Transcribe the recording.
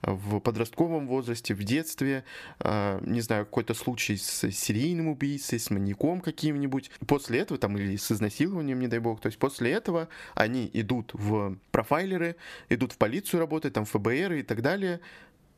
в подростковом возрасте, в детстве, э, не знаю, какой-то случай с серийным убийцей, с маньяком каким-нибудь. После этого там или с изнасилованием, не дай бог. То есть после этого они идут в профайлеры, идут в полицию работать, там в ФБР и так далее